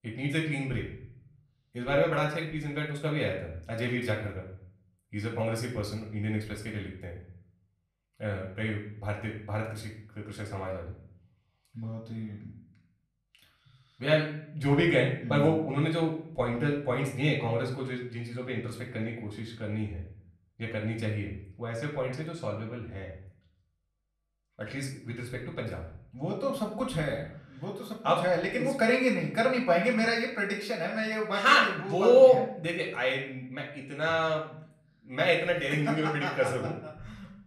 it needs a clean break इस बारे में बड़ा अच्छा एक पीस इनफैक्ट उसका भी आया था अजय वीर जाखड़ का जो लिखते हैं जो वो तो सब कुछ है वो तो सब कुछ है लेकिन इस... वो करेंगे नहीं कर नहीं पाएंगे आई मैं इतना मैं इतना डेरिंग नहीं कि मैं कर सकूं,